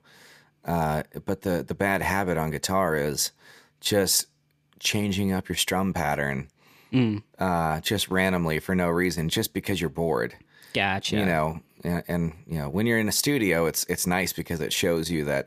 but the the bad habit on guitar is just changing up your strum pattern mm. uh, just randomly for no reason just because you're bored gotcha you know and, and you know when you're in a studio, it's it's nice because it shows you that